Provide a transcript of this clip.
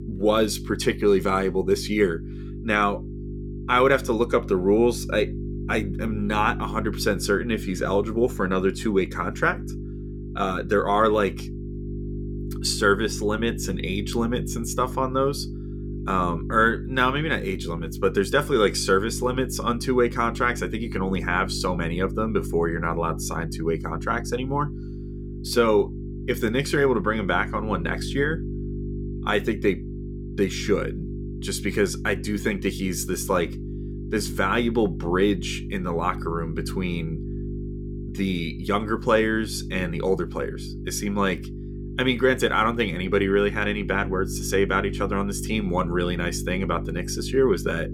was particularly valuable this year. Now, I would have to look up the rules. I, I am not 100% certain if he's eligible for another two-way contract. Uh, there are like service limits and age limits and stuff on those. Um, or no, maybe not age limits, but there's definitely like service limits on two-way contracts. I think you can only have so many of them before you're not allowed to sign two-way contracts anymore. So if the Knicks are able to bring him back on one next year, I think they they should just because I do think that he's this like this valuable bridge in the locker room between the younger players and the older players. It seemed like, I mean, granted, I don't think anybody really had any bad words to say about each other on this team. One really nice thing about the Knicks this year was that